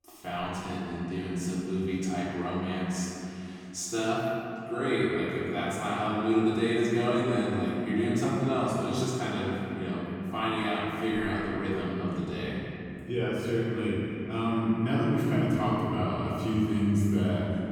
fountain and doing some movie type romance stuff great like if that's not how the mood of the date is going then like you're doing something else but it's just kind of you know finding out and figuring out the rhythm of the day yeah certainly um now that we've kind of talked about a few things that